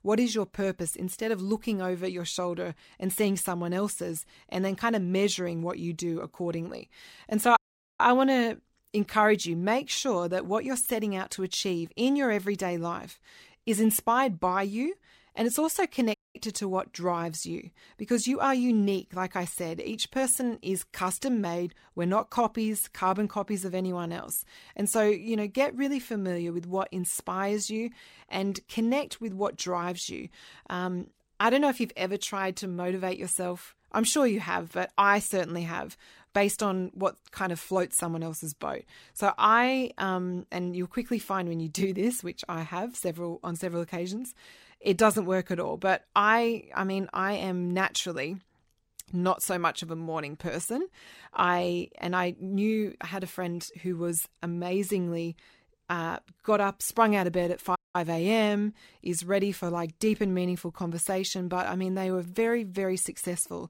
what is your purpose, instead of looking over your shoulder and seeing someone else's and then kind of measuring what you do accordingly. And so I want to encourage you, make sure that what you're setting out to achieve in your everyday life is inspired by you and it's also connected to what drives you because you are unique, like I said. Each person is custom made. We're not copies, carbon copies of anyone else. And so you know get really familiar with what inspires you and connect with what drives you. Um, I don't know if you've ever tried to motivate yourself. I'm sure you have, but I certainly have based on what kind of floats someone else's boat so i um, and you'll quickly find when you do this which i have several on several occasions it doesn't work at all but i i mean i am naturally not so much of a morning person i and i knew i had a friend who was amazingly uh, got up, sprung out of bed at 5 a.m. Is ready for like deep and meaningful conversation. But I mean, they were very, very successful